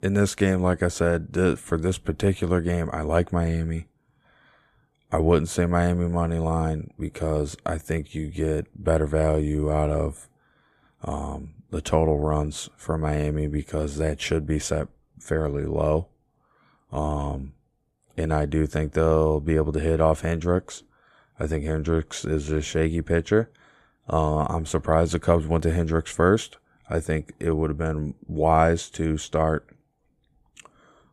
in this game, like I said, th- for this particular game, I like Miami. I wouldn't say Miami money line because I think you get better value out of. Um, the total runs for Miami because that should be set fairly low, um, and I do think they'll be able to hit off Hendricks. I think Hendricks is a shaky pitcher. Uh, I'm surprised the Cubs went to Hendricks first. I think it would have been wise to start